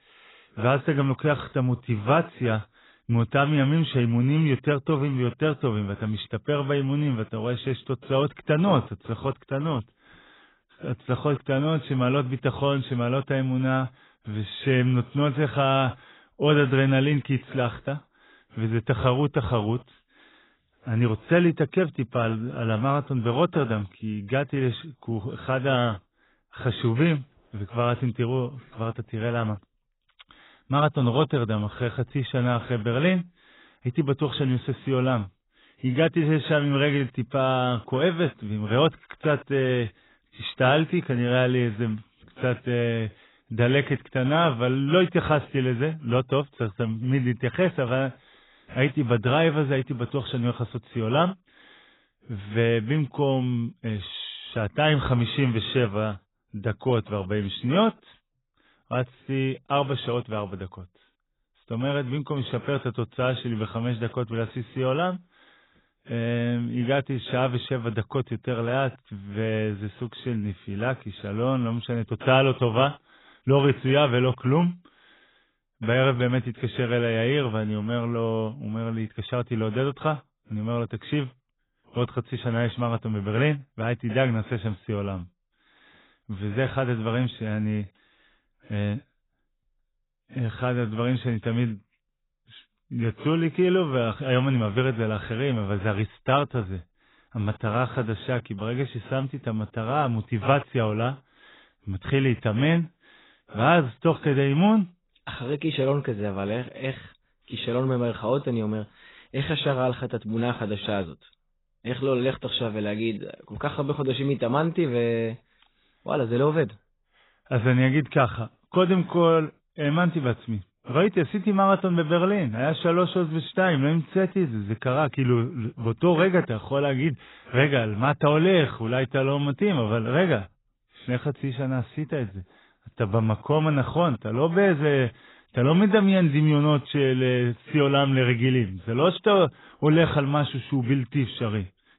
ואז אתה גם לוקח את המוטיבציה. מאותם ימים שהאימונים יותר טובים ויותר טובים, ואתה משתפר באימונים, ואתה רואה שיש תוצאות קטנות, הצלחות קטנות. הצלחות קטנות שמעלות ביטחון, שמעלות האמונה, ושהן נותנות לך עוד אדרנלין כי הצלחת, וזה תחרות-תחרות. אני רוצה להתעכב טיפה על, על המרתון ברוטרדם, כי הגעתי, לש... כי הוא אחד החשובים, וכבר אתם תראו, כבר אתה תראה למה. מרתון רוטרדם, אחרי חצי שנה אחרי ברלין, הייתי בטוח שאני עושה שיא עולם. הגעתי לשם עם רגל טיפה כואבת, ועם ריאות קצת אה, השתעלתי, כנראה היה לי איזה קצת אה, דלקת קטנה, אבל לא התייחסתי לזה, לא טוב, צריך תמיד להתייחס, אבל הייתי בדרייב הזה, הייתי בטוח שאני הולך לעשות שיא עולם, ובמקום אה, שעתיים חמישים ושבע דקות וארבעים שניות, רצתי ארבע שעות וארבע דקות. זאת אומרת, במקום לשפר את התוצאה שלי בחמש דקות ולהשיג שיא עולם, הם, הגעתי שעה ושבע דקות יותר לאט, וזה סוג של נפילה, כישלון, לא משנה, תוצאה לא טובה, לא רצויה ולא כלום. בערב באמת התקשר אליי העיר, ואני אומר לו, הוא אומר לי, התקשרתי לעודד אותך, אני אומר לו, תקשיב, בעוד חצי שנה יש מרתום בברלין, והי תדאג, נעשה שם שיא עולם. וזה אחד הדברים שאני... אחד הדברים שאני תמיד, יצאו לי כאילו, והיום אני מעביר את זה לאחרים, אבל זה הריסטארט הזה. המטרה החדשה, כי ברגע ששמתי את המטרה, המוטיבציה עולה, מתחיל להתאמן, ואז תוך כדי אימון... אחרי כישלון כזה, אבל איך, כישלון במירכאות, אני אומר, איך ישר ראה לך את התמונה החדשה הזאת? איך לא ללכת עכשיו ולהגיד, כל כך הרבה חודשים התאמנתי ווואלה, זה לא עובד. אז אני אגיד ככה, קודם כל, האמנתי בעצמי. ראיתי, עשיתי מרתון בברלין. היה שלוש עוד ושתיים, לא המצאתי את זה, זה קרה. כאילו, באותו רגע אתה יכול להגיד, רגע, על מה אתה הולך? אולי אתה לא מתאים, אבל רגע, לפני חצי שנה עשית את זה. אתה במקום הנכון, אתה לא באיזה... אתה לא מדמיין דמיונות של שיא עולם לרגילים. זה לא שאתה הולך על משהו שהוא בלתי אפשרי.